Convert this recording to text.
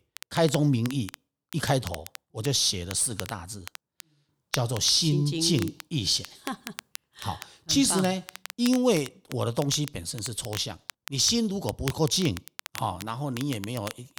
开宗明义一开头，我就写了四个大字，叫做心静意显。清清 好，其实呢。因为我的东西本身是抽象，你心如果不够静，哈，然后你也没有